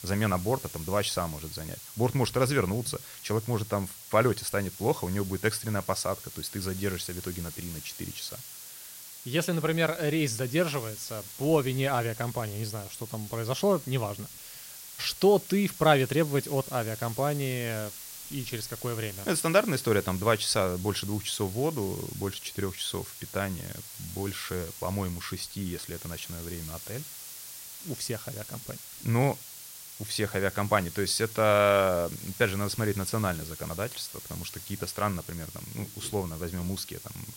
замена борта, там, 2 часа может занять. Борт может развернуться, человек может там в полете станет плохо, у него будет экстренная посадка, то есть ты задержишься в итоге на 3-4 на часа. Если, например, рейс задерживается по вине авиакомпании, не знаю, что там произошло, неважно, что ты вправе требовать от авиакомпании – и через какое время? Это стандартная история: там два часа больше двух часов воду, больше четырех часов питания, больше, по-моему, 6, если это ночное время отель. У всех авиакомпаний. Ну, у всех авиакомпаний. То есть, это, опять же, надо смотреть национальное законодательство, потому что какие-то страны, например, там ну, условно возьмем узкие, там,